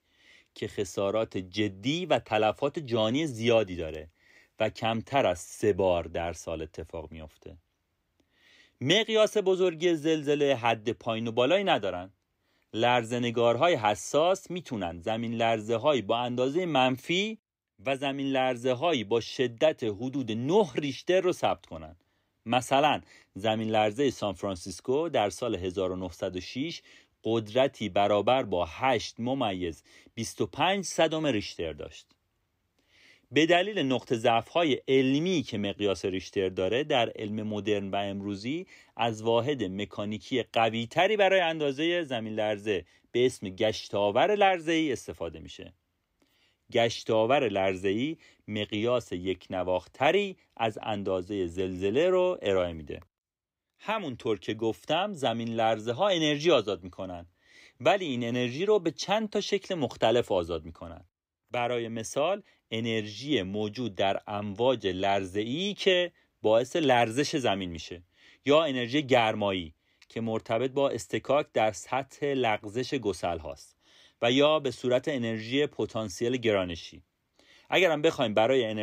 که خسارات جدی و تلفات جانی زیادی داره. و کمتر از سه بار در سال اتفاق میافته. مقیاس بزرگی زلزله حد پایین و بالایی ندارن. های حساس میتونن زمین لرزه های با اندازه منفی و زمین لرزه های با شدت حدود نه ریشتر رو ثبت کنن. مثلا زمین لرزه سان فرانسیسکو در سال 1906 قدرتی برابر با 8 ممیز 25 صدام ریشتر داشت. به دلیل نقط علمی که مقیاس ریشتر داره در علم مدرن و امروزی از واحد مکانیکی قوی تری برای اندازه زمین لرزه به اسم گشتاور لرزه‌ای لرزه ای استفاده میشه. گشتاور لرزه‌ای مقیاس یک نواختری از اندازه زلزله رو ارائه میده. همونطور که گفتم زمین لرزه ها انرژی آزاد میکنن ولی این انرژی رو به چند تا شکل مختلف آزاد می‌کنند. برای مثال انرژی موجود در امواج لرزه‌ای که باعث لرزش زمین میشه یا انرژی گرمایی که مرتبط با استکاک در سطح لغزش گسل هاست و یا به صورت انرژی پتانسیل گرانشی اگر هم بخوایم برای